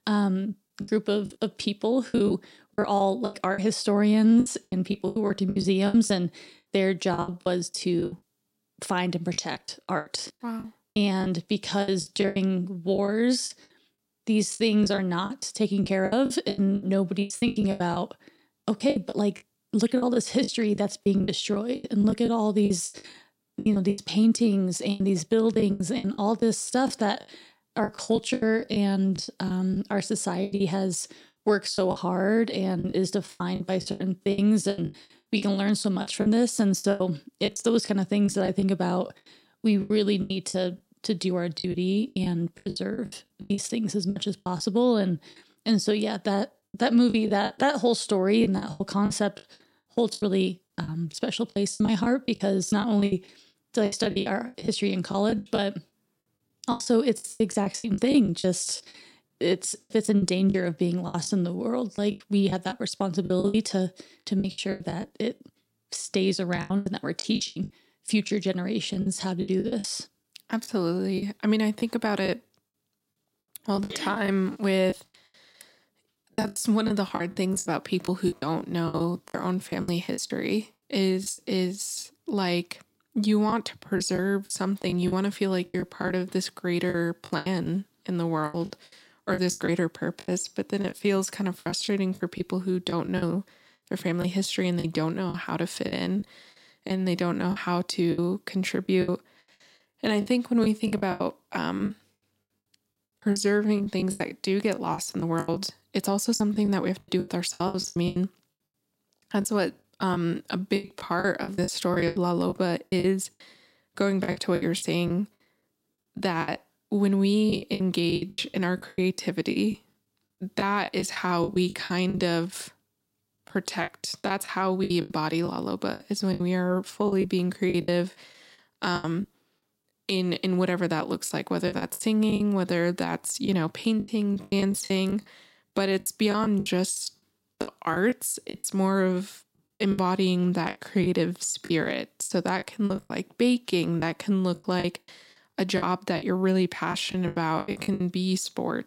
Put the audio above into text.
um, group of of people who were all like art historians and people who worked in museums, and their job was to find and protect art. Wow! And because during wars. These things are not taken care of, and nobody's thinking about, okay, but like, look at all this history that's being destroyed, and look at all these, you know, these paintings and these buildings and all this stuff that our culture and um, our society has worked so hard and is defined by certain things, and we can learn so much from this. And so, it's those kind of things that I think about. We really need to to do our duty and preserve these things as much as possible. And, and so, yeah, that, that movie, that, that whole story and that whole concept holds a really um, special place in my heart because not only did I study our history in college, but also it's the exact same thing. Just it's, if it's in danger of being lost in the world, like we have that responsibility to, to make sure that it stays around and that we're teaching future generations how to do this. Absolutely. I mean, I think about it all the time with that's one of the hard things about people who don't know their own family history is is like you want to preserve something, you want to feel like you're part of this greater plan in the world or this greater purpose, but then it feels kind of frustrating for people who don't know their family history and they don't know how to fit in and they don't know how to contribute. And I think when we think about um, preserving things that do get lost in the world, it's also something that we have to do with ourselves. I mean, that's what um a big part of this story of La Loba is going back to what you're saying, that when we engage in our creativity, that is how we kind of protect that's how we embody La Loba is when we are fully being creative um. In, in whatever that looks like whether that's singing, whether that's you know painting dancing but it's beyond just the arts it's more of embodying that creative spirit so that can look like baking that can look like a job that you're really passionate about it can be